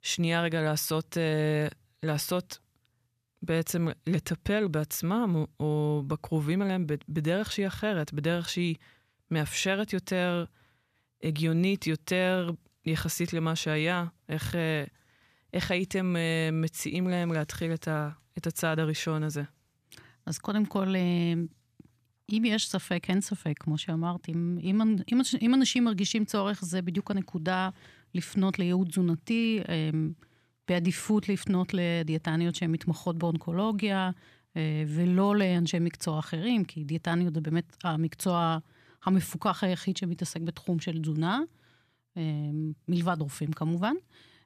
שנייה רגע לעשות... לעשות בעצם לטפל בעצמם או, או בקרובים אליהם בדרך שהיא אחרת, בדרך שהיא מאפשרת יותר הגיונית, יותר יחסית למה שהיה. איך, איך הייתם מציעים להם להתחיל את הצעד הראשון הזה? אז קודם כל, אם יש ספק, אין ספק, כמו שאמרת, אם, אם, אם אנשים מרגישים צורך, זה בדיוק הנקודה לפנות לייעוד תזונתי. בעדיפות לפנות לדיאטניות שהן מתמחות באונקולוגיה ולא לאנשי מקצוע אחרים, כי דיאטניות זה באמת המקצוע המפוקח היחיד שמתעסק בתחום של תזונה, מלבד רופאים כמובן,